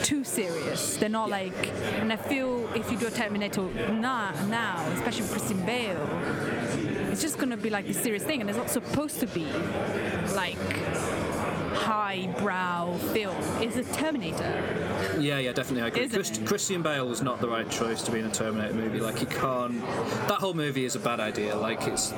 too serious. They're not yeah. like. And I feel if you do a Terminator now, now especially with Christian Bale, it's just gonna be like this serious thing. And it's not supposed to be like highbrow film. it's a Terminator. Yeah, yeah, definitely. I agree. Christ- Christian Bale was not the right choice to be in a Terminator movie. Like he can't. That whole movie is a bad idea. Like it's,